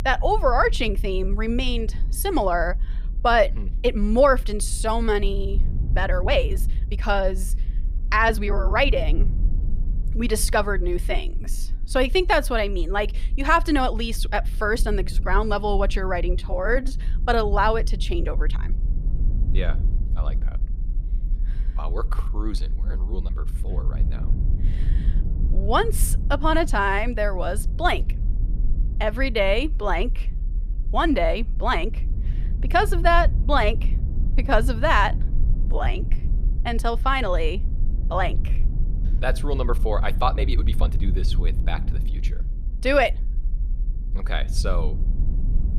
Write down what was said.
that overarching theme remained similar, but mm-hmm. it morphed in so many better ways because as we were writing we discovered new things. So I think that's what I mean. Like you have to know at least at first on the ground level what you're writing towards, but allow it to change over time. Yeah, I like that. Wow, we're cruising. We're in rule number four right now. Once upon a time, there was blank. Every day, blank. One day, blank. Because of that, blank. Because of that, blank. Until finally, blank. That's rule number four. I thought maybe it would be fun to do this with Back to the Future. Do it. Okay. So